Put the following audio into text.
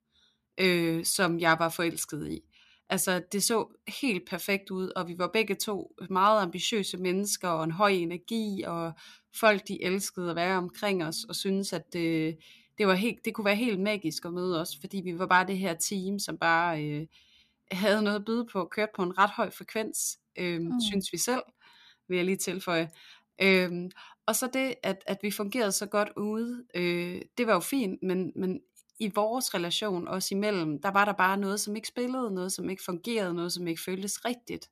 øh, Som jeg var forelsket i Altså det så helt perfekt ud Og vi var begge to meget ambitiøse mennesker Og en høj energi Og folk de elskede at være omkring os Og synes, at det øh, det var helt, det kunne være helt magisk at møde os, fordi vi var bare det her team, som bare øh, havde noget at byde på kørt kørte på en ret høj frekvens, øh, mm. synes vi selv. Vil jeg lige tilføje. Øh, og så det, at, at vi fungerede så godt ude, øh, det var jo fint, men, men i vores relation også imellem, der var der bare noget, som ikke spillede, noget, som ikke fungerede, noget, som ikke føltes rigtigt.